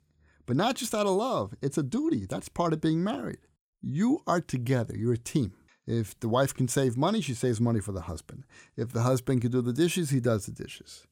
But not just out of love. It's a duty. That's part of being married. You are together. You're a team. If the wife can save money, she saves money for the husband. If the husband can do the dishes, he does the dishes.